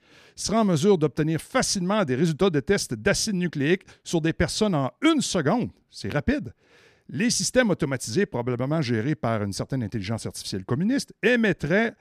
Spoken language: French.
seront en mesure d'obtenir facilement des résultats de tests d'acide nucléique sur des personnes en une seconde. C'est rapide. Les systèmes automatisés, probablement gérés par une certaine intelligence artificielle communiste, émettraient